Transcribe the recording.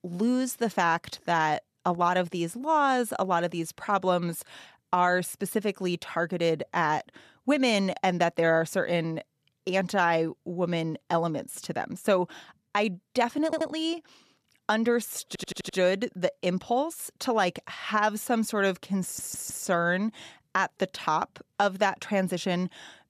lose the fact that a lot of these laws, a lot of these problems, are specifically targeted at women, and that there are certain anti-woman elements to them. So. I definitely understood the impulse to like have some sort of concern at the top of that transition